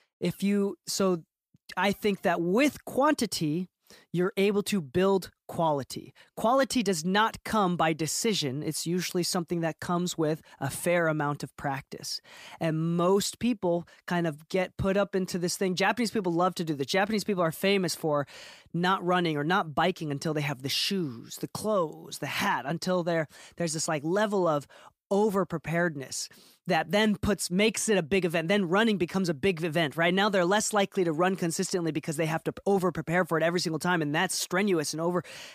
If you so I think that with quantity, you're able to build quality. Quality does not come by decision. It's usually something that comes with a fair amount of practice. And most people kind of get put up into this thing. Japanese people love to do this. Japanese people are famous for not running or not biking until they have the shoes, the clothes, the hat, until there's this like level of. Over preparedness that then puts makes it a big event. Then running becomes a big event, right? Now they're less likely to run consistently because they have to over prepare for it every single time, and that's strenuous and over.